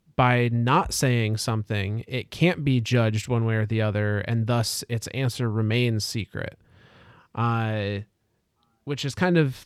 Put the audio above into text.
by not saying something, it can't be judged one way or the other. And thus its answer remains secret. Uh, which is kind of,